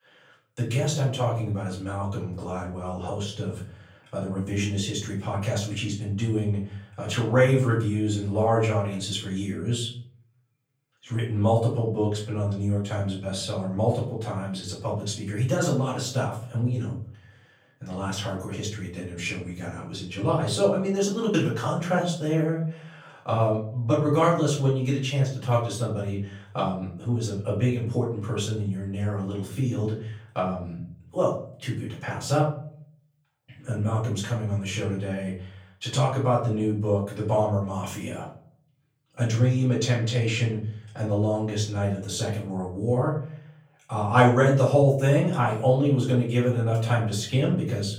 the guest i'm talking about is malcolm gladwell, host of uh, the revisionist history podcast, which he's been doing uh, to rave reviews and large audiences for years. he's written multiple books, been on the new york times bestseller multiple times as a public speaker. he does a lot of stuff. and, we, you know, and the last hardcore history addendum show we got out was in july. so, i mean, there's a little bit of a contrast there. Um, but regardless, when you get a chance to talk to somebody um, who is a, a big, important person in your narrow little field, um well too good to pass up and malcolm's coming on the show today to talk about the new book the bomber mafia a dream a temptation and the longest night of the second world war uh i read the whole thing i only was going to give it enough time to skim because